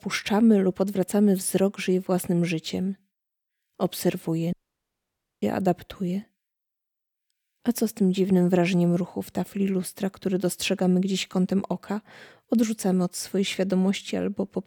lub odwracamy wzrok, żyje własnym życiem, obserwuje się, adaptuje. A co z tym dziwnym wrażeniem ruchów tafli lustra, który dostrzegamy gdzieś kątem oka, odrzucamy od swojej świadomości albo po